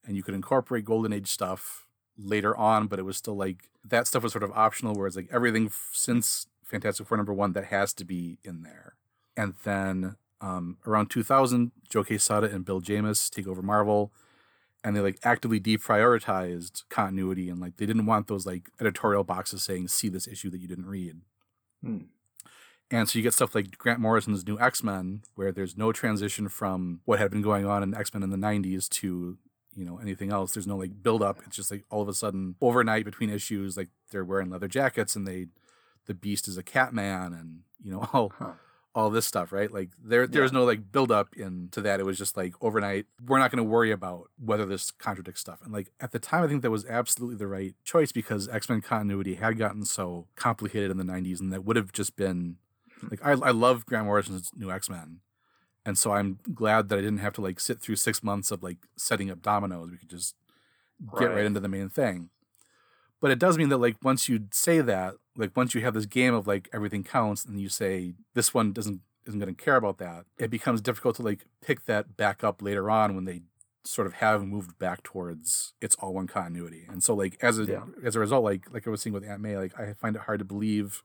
and you could incorporate golden age stuff Later on, but it was still, like, that stuff was sort of optional, where it's, like, everything since Fantastic Four number one that has to be in there. And then um around 2000, Joe Quesada and Bill Jameis take over Marvel, and they, like, actively deprioritized continuity, and, like, they didn't want those, like, editorial boxes saying, see this issue that you didn't read. Hmm. And so you get stuff like Grant Morrison's new X-Men, where there's no transition from what had been going on in X-Men in the 90s to... You know anything else? There's no like buildup. It's just like all of a sudden, overnight, between issues, like they're wearing leather jackets and they, the beast is a cat man, and you know all, huh. all this stuff, right? Like there, yeah. there's no like buildup into that. It was just like overnight. We're not going to worry about whether this contradicts stuff. And like at the time, I think that was absolutely the right choice because X Men continuity had gotten so complicated in the 90s, and that would have just been like I, I love Graham Morrison's New X Men and so i'm glad that i didn't have to like sit through six months of like setting up dominoes we could just get right, right into the main thing but it does mean that like once you say that like once you have this game of like everything counts and you say this one doesn't isn't going to care about that it becomes difficult to like pick that back up later on when they sort of have moved back towards it's all one continuity and so like as a yeah. as a result like like i was saying with aunt may like i find it hard to believe